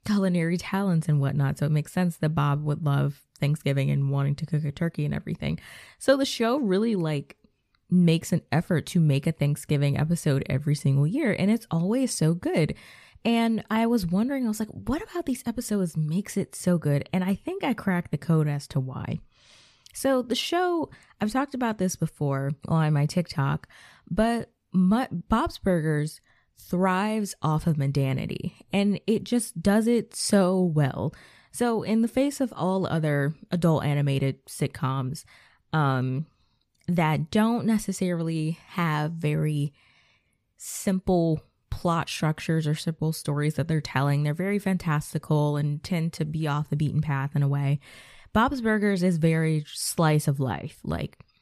culinary talents and whatnot so it makes sense that bob would love thanksgiving and wanting to cook a turkey and everything so the show really like makes an effort to make a thanksgiving episode every single year and it's always so good and i was wondering i was like what about these episodes makes it so good and i think i cracked the code as to why so the show i've talked about this before on my tiktok but M- bobs burgers thrives off of mundanity and it just does it so well so in the face of all other adult animated sitcoms um, that don't necessarily have very simple plot structures or simple stories that they're telling they're very fantastical and tend to be off the beaten path in a way bob's burgers is very slice of life like